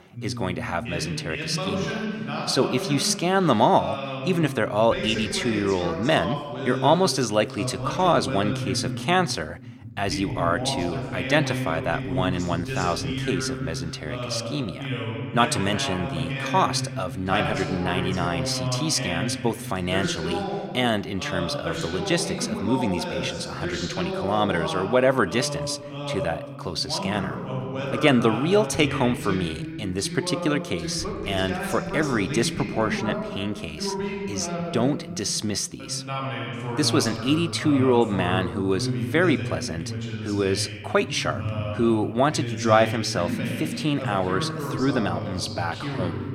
is going to have mesenteric ischemia. So if you scan them all, even if they're all 82 year old men, you're almost as likely to cause one case of cancer as you are to identify that one in 1,000 case of mesenteric ischemia. Not to mention the cost of 999 CT scans, both financially and in terms of the logistics of moving these patients 120 kilometers or whatever distance to that closest scanner. Again, the real take home for me in this particular case and for every disproportionate pain case is don't dismiss these. This was an 82 year old man who was very pleasant, who was quite sharp. Who wanted to drive himself 15 hours through the mountains back home?